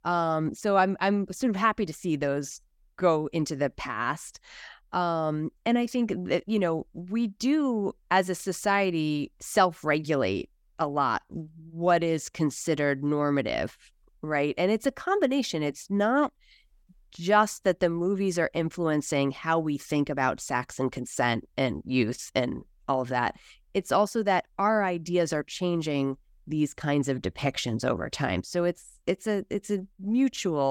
um so i'm i'm sort of happy to see those go into the past um, and i think that you know we do as a society self-regulate a lot what is considered normative right and it's a combination it's not just that the movies are influencing how we think about sex and consent and youth and all of that it's also that our ideas are changing these kinds of depictions over time so it's it's a it's a